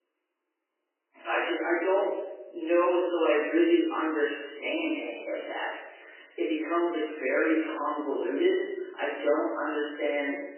I just I don't know as though I really understand any of that. It becomes like very convoluted. I don't understand